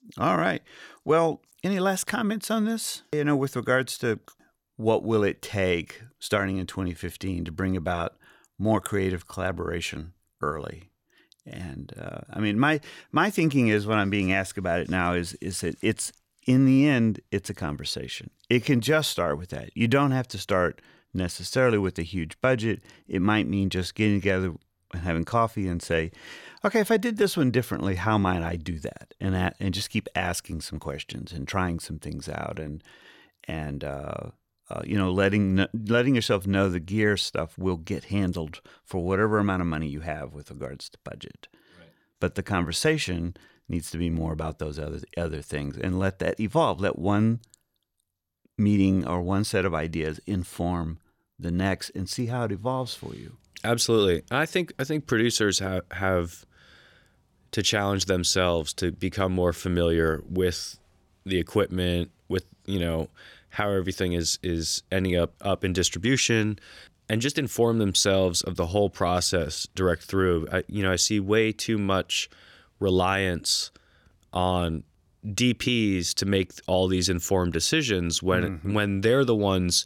all right well any last comments on this you know with regards to what will it take, starting in twenty fifteen to bring about more creative collaboration early and uh, i mean my my thinking is what I'm being asked about it now is is that it's in the end it's a conversation. It can just start with that. You don't have to start necessarily with a huge budget. it might mean just getting together and having coffee and say, "Okay, if I did this one differently, how might I do that and at, and just keep asking some questions and trying some things out and and uh uh, you know, letting letting yourself know the gear stuff will get handled for whatever amount of money you have with regards to budget, right. but the conversation needs to be more about those other, other things, and let that evolve. Let one meeting or one set of ideas inform the next, and see how it evolves for you. Absolutely, I think I think producers have, have to challenge themselves to become more familiar with the equipment, with you know. How everything is is ending up up in distribution, and just inform themselves of the whole process direct through. I, you know, I see way too much reliance on DPS to make all these informed decisions when mm-hmm. when they're the ones